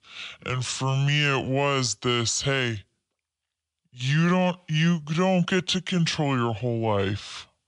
and for me it was this hey you don't you don't get to control your whole life.